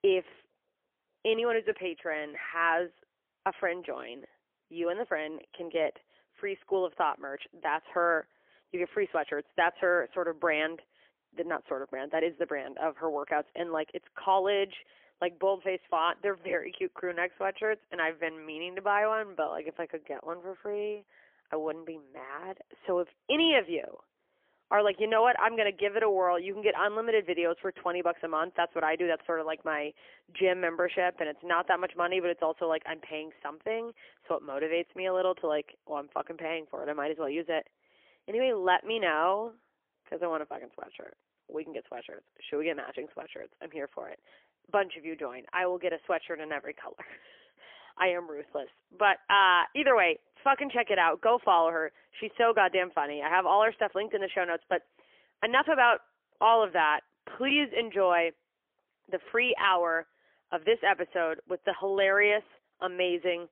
if anyone who's a patron has a friend join. You and the friend can get free School of Thought merch. That's her. You get free sweatshirts. That's her sort of brand, the not sort of brand. That is the brand of her workouts and like it's college like bold faced font. They're very cute crew neck sweatshirts and I've been meaning to buy one, but like if I could get one for free, I wouldn't be mad. So if any of you are like, you know what? I'm gonna give it a whirl. You can get unlimited videos for 20 bucks a month. That's what I do. That's sort of like my gym membership. And it's not that much money, but it's also like I'm paying something. So it motivates me a little to like, well, oh, I'm fucking paying for it. I might as well use it. Anyway, let me know because I want a fucking sweatshirt. We can get sweatshirts. Should we get matching sweatshirts? I'm here for it. Bunch of you join, I will get a sweatshirt in every color. I am ruthless, but uh, either way, fucking check it out. Go follow her; she's so goddamn funny. I have all her stuff linked in the show notes. But enough about all of that. Please enjoy the free hour of this episode with the hilarious, amazing